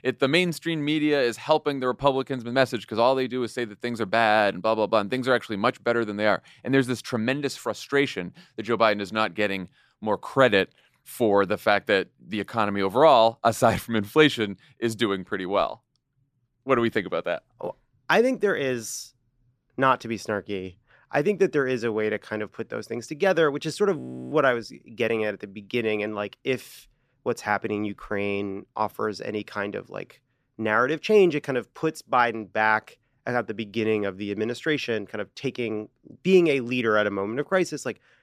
it the mainstream media is helping the Republicans with message because all they do is say that things are bad and blah, blah, blah, and things are actually much better than they are. And there's this tremendous frustration that Joe Biden is not getting more credit for the fact that the economy overall, aside from inflation, is doing pretty well. What do we think about that? I think there is not to be snarky. I think that there is a way to kind of put those things together which is sort of what I was getting at at the beginning and like if what's happening in Ukraine offers any kind of like narrative change it kind of puts Biden back at the beginning of the administration kind of taking being a leader at a moment of crisis like